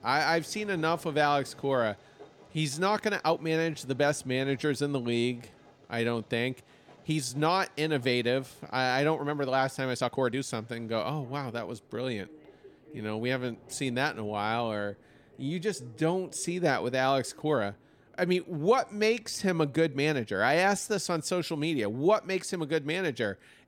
i i've seen enough of alex cora he's not going to outmanage the best managers in the league i don't think he's not innovative I, I don't remember the last time i saw cora do something go oh wow that was brilliant you know we haven't seen that in a while or you just don't see that with alex cora i mean what makes him a good manager i asked this on social media what makes him a good manager